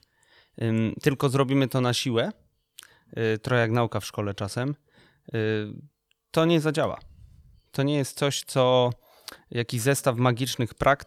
tylko zrobimy to na siłę trochę jak nauka w szkole czasem. To nie zadziała. To nie jest coś co jakiś zestaw magicznych